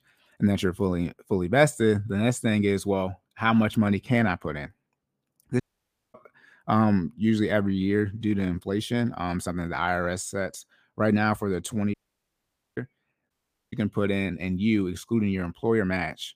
and that you're fully fully vested, the next thing is, well, how much money can I put in? This up um, usually every year due to inflation. Um, something that the IRS sets. Right now, for the 2022 year, you can put in, and you excluding your employer match,